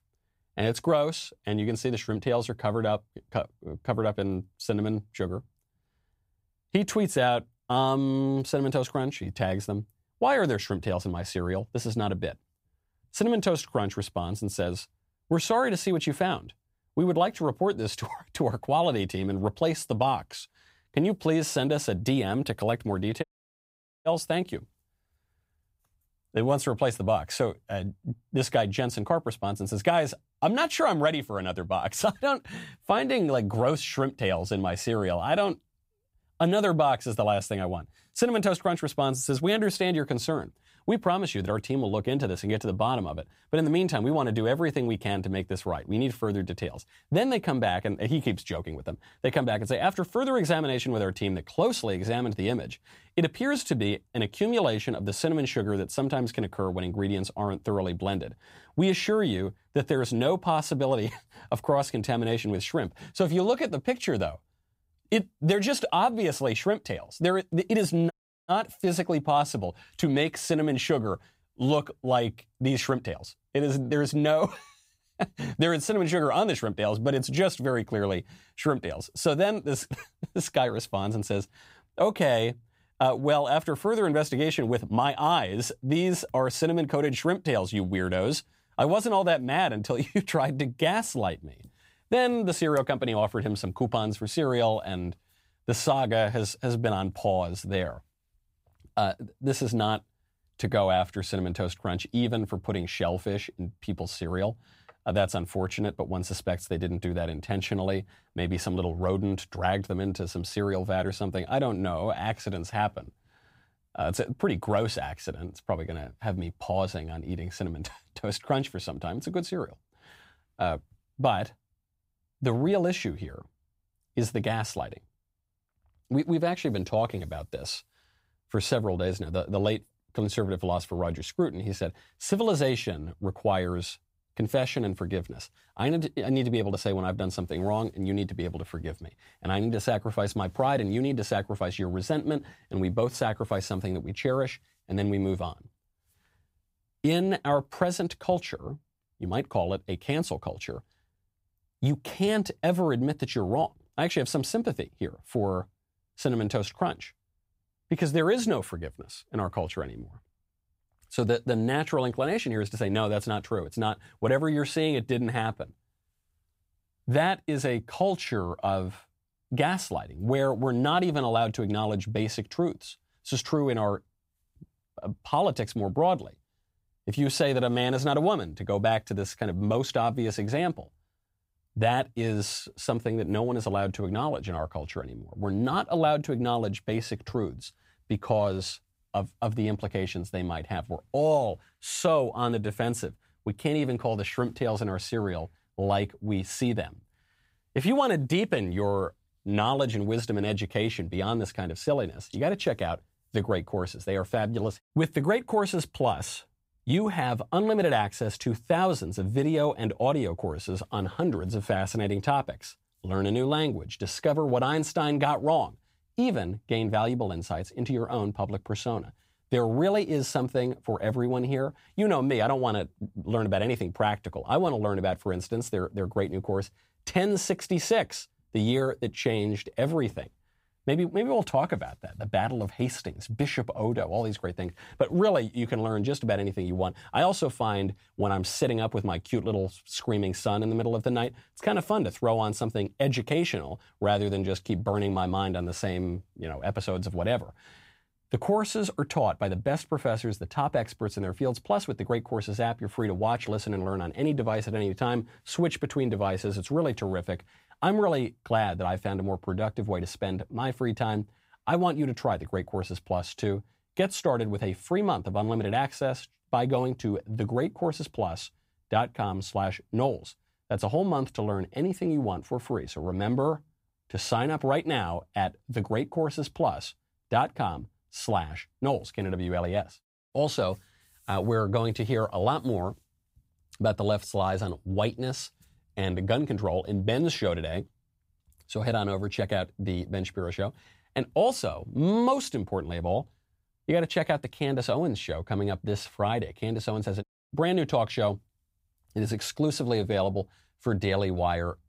And it's gross, and you can see the shrimp tails are covered up co- covered up in cinnamon sugar. He tweets out, um, Cinnamon Toast Crunch. He tags them. Why are there shrimp tails in my cereal? This is not a bit. Cinnamon Toast Crunch responds and says, We're sorry to see what you found. We would like to report this to our, to our quality team and replace the box. Can you please send us a DM to collect more details? Thank you. They want to replace the box. So uh, this guy Jensen Corp responds and says, "Guys, I'm not sure I'm ready for another box. I don't finding like gross shrimp tails in my cereal. I don't. Another box is the last thing I want." Cinnamon Toast Crunch responds and says, "We understand your concern." We promise you that our team will look into this and get to the bottom of it. But in the meantime, we want to do everything we can to make this right. We need further details. Then they come back and he keeps joking with them. They come back and say, after further examination with our team that closely examined the image, it appears to be an accumulation of the cinnamon sugar that sometimes can occur when ingredients aren't thoroughly blended. We assure you that there is no possibility of cross contamination with shrimp. So if you look at the picture though, it, they're just obviously shrimp tails. They're, it is not physically possible to make cinnamon sugar look like these shrimp tails. there is there's no there is cinnamon sugar on the shrimp tails, but it's just very clearly shrimp tails. So then this, this guy responds and says, "Okay, uh, well after further investigation with my eyes, these are cinnamon coated shrimp tails, you weirdos. I wasn't all that mad until you tried to gaslight me." Then the cereal company offered him some coupons for cereal and. The saga has, has been on pause there. Uh, this is not to go after Cinnamon Toast Crunch, even for putting shellfish in people's cereal. Uh, that's unfortunate, but one suspects they didn't do that intentionally. Maybe some little rodent dragged them into some cereal vat or something. I don't know. Accidents happen. Uh, it's a pretty gross accident. It's probably going to have me pausing on eating Cinnamon Toast Crunch for some time. It's a good cereal. Uh, but the real issue here is the gaslighting. We, we've actually been talking about this for several days now. The, the late conservative philosopher roger scruton, he said, civilization requires confession and forgiveness. I need, to, I need to be able to say when i've done something wrong, and you need to be able to forgive me, and i need to sacrifice my pride, and you need to sacrifice your resentment, and we both sacrifice something that we cherish, and then we move on. in our present culture, you might call it a cancel culture, you can't ever admit that you're wrong. i actually have some sympathy here for. Cinnamon toast crunch, because there is no forgiveness in our culture anymore. So the, the natural inclination here is to say, no, that's not true. It's not whatever you're seeing, it didn't happen. That is a culture of gaslighting where we're not even allowed to acknowledge basic truths. This is true in our politics more broadly. If you say that a man is not a woman, to go back to this kind of most obvious example, that is something that no one is allowed to acknowledge in our culture anymore. We're not allowed to acknowledge basic truths because of, of the implications they might have. We're all so on the defensive. We can't even call the shrimp tails in our cereal like we see them. If you want to deepen your knowledge and wisdom and education beyond this kind of silliness, you got to check out The Great Courses. They are fabulous. With The Great Courses Plus, you have unlimited access to thousands of video and audio courses on hundreds of fascinating topics. Learn a new language, discover what Einstein got wrong, even gain valuable insights into your own public persona. There really is something for everyone here. You know me, I don't want to learn about anything practical. I want to learn about, for instance, their, their great new course, 1066, the year that changed everything. Maybe maybe we'll talk about that. The Battle of Hastings, Bishop Odo, all these great things. But really, you can learn just about anything you want. I also find when I'm sitting up with my cute little screaming son in the middle of the night, it's kind of fun to throw on something educational rather than just keep burning my mind on the same, you know, episodes of whatever. The courses are taught by the best professors, the top experts in their fields, plus with the Great Courses app, you're free to watch, listen and learn on any device at any time, switch between devices. It's really terrific. I'm really glad that I found a more productive way to spend my free time. I want you to try The Great Courses Plus to get started with a free month of unlimited access by going to thegreatcoursesplus.com slash Knowles. That's a whole month to learn anything you want for free. So remember to sign up right now at thegreatcoursesplus.com slash Knowles, Also, uh, we're going to hear a lot more about the left's lies on whiteness, and gun control in Ben's show today. So, head on over, check out the Ben Shapiro show. And also, most importantly of all, you got to check out the Candace Owens show coming up this Friday. Candace Owens has a brand new talk show. It is exclusively available for Daily Wire